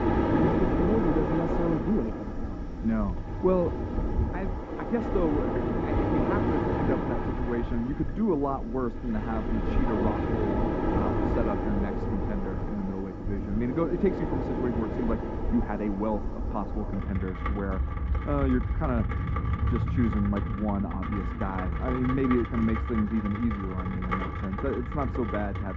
beating Chris Camozzi doesn't necessarily do anything for him. No. Well, I I guess though. If you have to end up in that situation, you could do a lot worse than to have Machida Rockhold uh, set up your next contender in the middleweight division. I mean, it goes—it takes you from a situation where it seemed like you had a wealth of possible contenders to where uh, you're kind of just choosing like one obvious guy. I mean, maybe it kind of makes things even easier on you in that sense. It's not so bad to